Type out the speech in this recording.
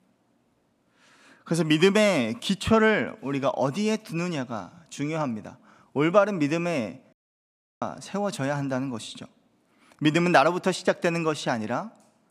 그래서 믿음의 기초를 우리가 어디에 두느냐가 중요합니다. 올바른 믿음의 기초가 세워져야 한다는 것이죠. 믿음은 나로부터 시작되는 것이 아니라